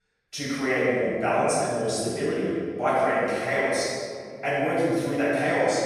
to create more balance and more stability by creating chaos. And working through that chaos